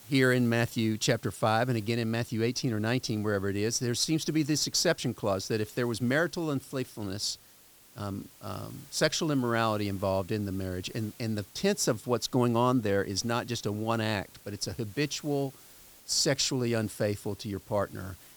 here in matthew chapter 5 and again in matthew 18 or 19 wherever it is there seems to be this exception clause that if there was marital unfaithfulness um, um, sexual immorality involved in the marriage and, and the tense of what's going on there is not just a one act but it's a habitual Sexually unfaithful to your partner,